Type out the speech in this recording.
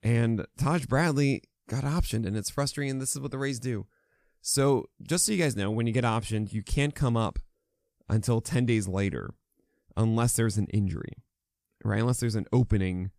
and taj bradley got optioned and it's frustrating this is what the rays do so just so you guys know when you get optioned you can't come up until 10 days later unless there's an injury right unless there's an opening